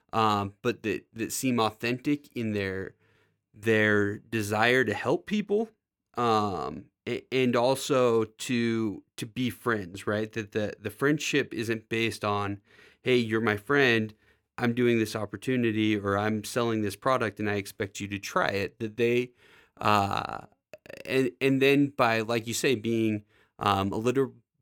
Um, but that that seem authentic in their their desire to help people, um, and also to to be friends. Right? That the the friendship isn't based on Hey, you're my friend. I'm doing this opportunity, or I'm selling this product, and I expect you to try it. That they, uh, and and then by like you say, being um, a little